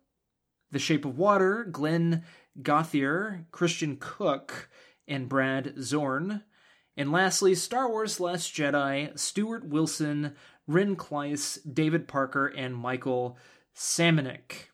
The Shape of Water, Glenn Gothier, Christian Cook and Brad Zorn and lastly Star Wars Last Jedi Stuart Wilson Rin Kleiss, David Parker and Michael Samanic.